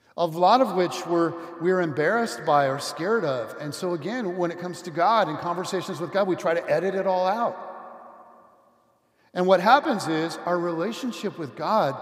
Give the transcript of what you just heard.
of a lot of which we're, we're embarrassed by or scared of. And so, again, when it comes to God and conversations with God, we try to edit it all out. And what happens is our relationship with God